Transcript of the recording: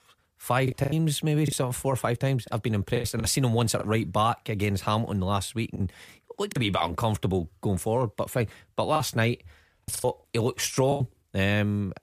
five times, maybe so four or five times. I've been impressed. And I've seen him once at right back against Hamilton last week and looked a bit uncomfortable going forward. But fine. but last night, I thought he looked strong. Um, I